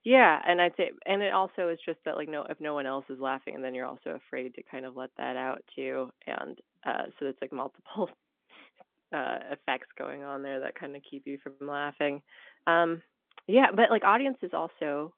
yeah and i'd say and it also is just that like no if no one else is laughing and then you're also afraid to kind of let that out too and uh, so it's like multiple uh effects going on there that kind of keep you from laughing um yeah but like audiences also